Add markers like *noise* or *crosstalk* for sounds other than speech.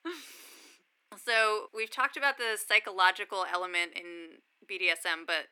*laughs* so, we've talked about the psychological element in BDSM, but